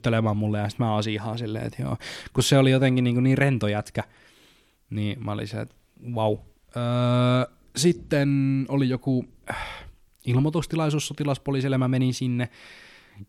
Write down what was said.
mulle, ja sitten mä asin ihan silleen, että joo, kun se oli jotenkin niinku niin rento jätkä, niin mä olin se, että vau, wow. öö, sitten oli joku ilmoitustilaisuus sotilaspoliisille, mä menin sinne,